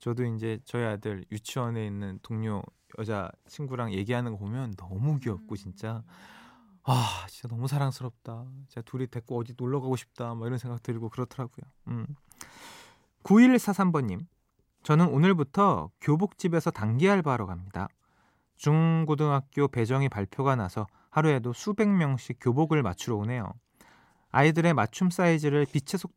저도 이제 저희 아들 유치원에 있는 동료 여자 친구랑 얘기하는 거 보면 너무 귀엽고 음. 진짜 아, 진짜 너무 사랑스럽다. 제가 둘이 데리고 어디 놀러 가고 싶다. 막 이런 생각 들고 그렇더라고요 음. 9143번님. 저는 오늘부터 교복집에서 단기 알바로 갑니다. 중고등학교 배정이 발표가 나서 하루에도 수백 명씩 교복을 맞추러 오네요. 아이들의 맞춤 사이즈를 빛의